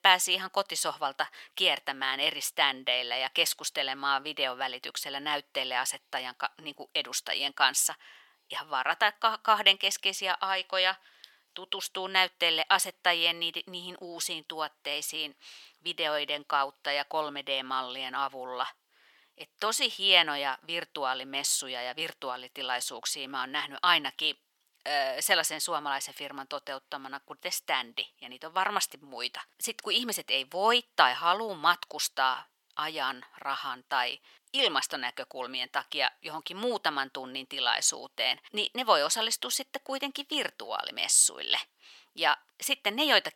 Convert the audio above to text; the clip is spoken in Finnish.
pääsi ihan kotisohvalta kiertämään eri ständeillä ja keskustelemaan videovälityksellä näytteille asettajan niin edustajien kanssa. Ihan varata kahdenkeskeisiä aikoja. Tutustuu näytteille asettajien niihin uusiin tuotteisiin videoiden kautta ja 3D-mallien avulla. Et tosi hienoja virtuaalimessuja ja virtuaalitilaisuuksia mä oon nähnyt ainakin äh, sellaisen suomalaisen firman toteuttamana kuin The Stand. Ja niitä on varmasti muita. Sitten kun ihmiset ei voi tai haluu matkustaa ajan, rahan tai ilmastonäkökulmien takia johonkin muutaman tunnin tilaisuuteen, niin ne voi osallistua sitten kuitenkin virtuaalimessuille. Ja sitten ne, joita